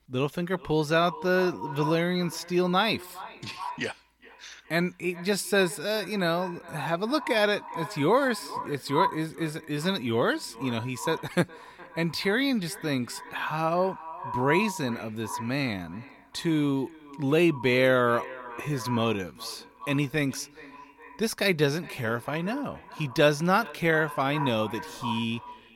Littlefinger pulls out the Valyrian steel knife. Yeah, and he just says, uh, "You know, have a look at it. It's yours. It's your is is not it yours? You know," he said... and Tyrion just thinks, "How brazen of this man to lay bare." his motives and he thinks this guy doesn't care if I know he does not care if I know that he